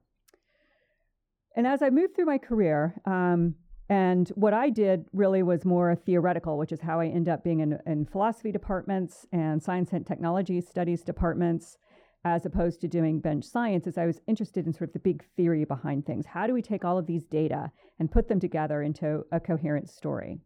and as i moved through my career um, and what i did really was more theoretical which is how i end up being in, in philosophy departments and science and technology studies departments as opposed to doing bench science, as I was interested in sort of the big theory behind things. How do we take all of these data and put them together into a coherent story?